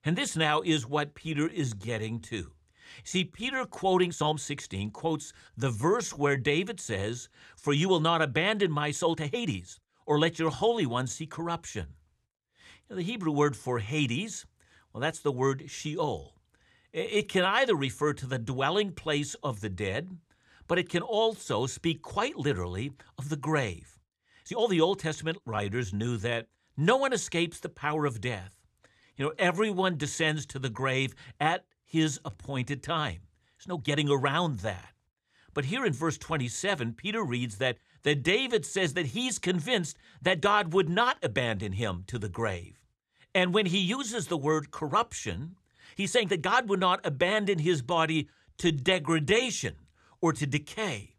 And this now is what Peter is getting to. See, Peter quoting Psalm 16 quotes the verse where David says, For you will not abandon my soul to Hades, or let your holy one see corruption. Now, the Hebrew word for Hades, well that's the word Sheol. It can either refer to the dwelling place of the dead. But it can also speak quite literally of the grave. See, all the Old Testament writers knew that no one escapes the power of death. You know, everyone descends to the grave at his appointed time. There's no getting around that. But here in verse 27, Peter reads that, that David says that he's convinced that God would not abandon him to the grave. And when he uses the word corruption, he's saying that God would not abandon his body to degradation. To decay.